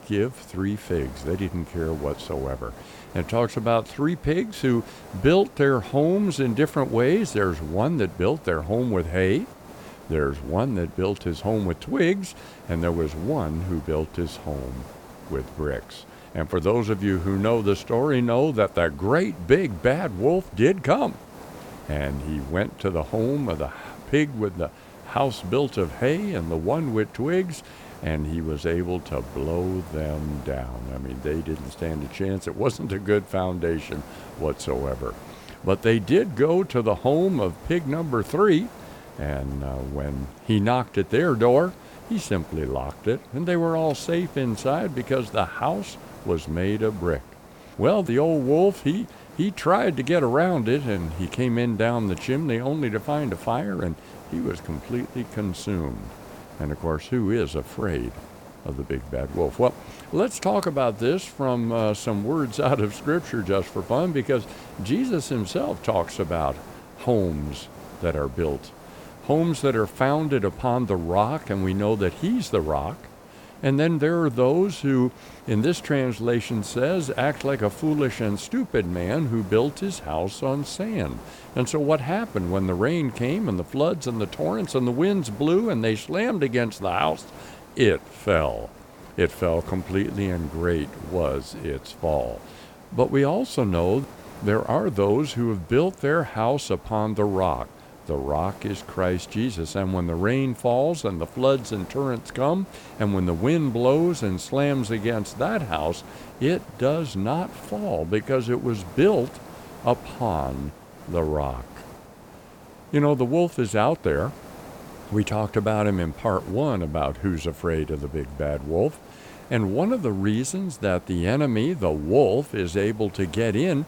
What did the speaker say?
give three figs they didn't care whatsoever and it talks about three pigs who built their homes in different ways there's one that built their home with hay there's one that built his home with twigs and there was one who built his home with bricks. And for those of you who know the story, know that the great big bad wolf did come. And he went to the home of the pig with the house built of hay and the one with twigs, and he was able to blow them down. I mean, they didn't stand a chance. It wasn't a good foundation whatsoever. But they did go to the home of pig number three. And uh, when he knocked at their door, he simply locked it. And they were all safe inside because the house was made of brick. Well, the old wolf, he, he tried to get around it and he came in down the chimney only to find a fire and he was completely consumed. And of course, who is afraid of the big bad wolf? Well, let's talk about this from uh, some words out of scripture just for fun because Jesus himself talks about homes that are built. Homes that are founded upon the rock, and we know that he's the rock. And then there are those who, in this translation says, act like a foolish and stupid man who built his house on sand. And so what happened when the rain came and the floods and the torrents and the winds blew and they slammed against the house? It fell. It fell completely, and great was its fall. But we also know there are those who have built their house upon the rock the rock is Christ Jesus and when the rain falls and the floods and torrents come and when the wind blows and slams against that house it does not fall because it was built upon the rock you know the wolf is out there we talked about him in part one about who's afraid of the big bad wolf. And one of the reasons that the enemy, the wolf, is able to get in